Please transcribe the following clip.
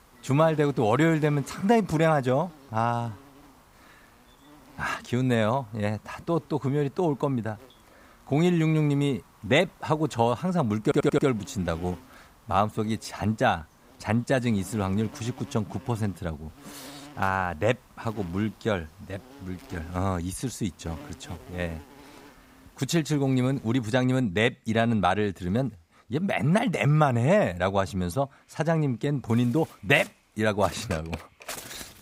주말 되고 또 월요일 되면 상당히 불행하죠 아. 아, 귀엽네요. 예. 다또또 또 금요일이 또올 겁니다. 0166님이 넵하고저 항상 물결 붙인다고 마음속에 잔자, 잔짜, 잔짜증이 있을 확률 99.9%라고. 아, 냅하고 물결, 냅 물결. 어, 있을 수 있죠. 그렇죠. 예. 9770 님은 우리 부장님은 냅이라는 말을 들으면 얘 맨날 냅만 해라고 하시면서 사장님 께는 본인도 냅이라고 하시나고.